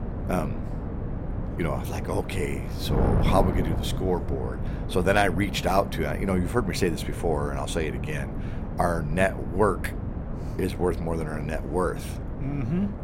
um, you know i was like okay so how am i going to do the scoreboard so then i reached out to you know you've heard me say this before and i'll say it again our network is worth more than our net worth